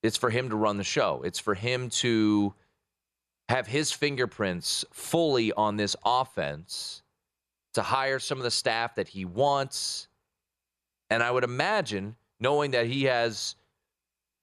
it's for him to run the show. it's for him to have his fingerprints fully on this offense, to hire some of the staff that he wants. and i would imagine, knowing that he has